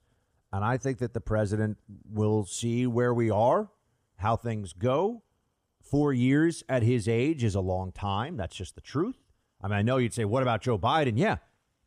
And I think that the president will see where we are, how things go. Four years at his age is a long time. That's just the truth. I mean, I know you'd say, "What about Joe Biden?" Yeah.